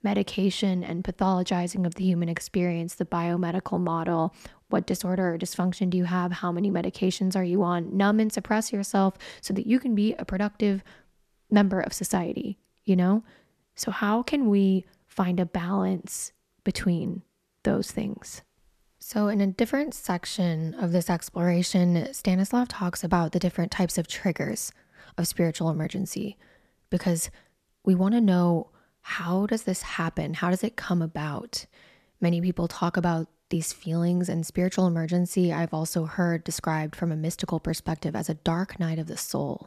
medication and pathologizing of the human experience, the biomedical model what disorder or dysfunction do you have how many medications are you on numb and suppress yourself so that you can be a productive member of society you know so how can we find a balance between those things so in a different section of this exploration stanislav talks about the different types of triggers of spiritual emergency because we want to know how does this happen how does it come about many people talk about these feelings and spiritual emergency, I've also heard described from a mystical perspective as a dark night of the soul,